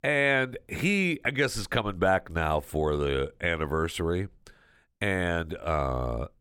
and he, I guess, is coming back now for the anniversary. And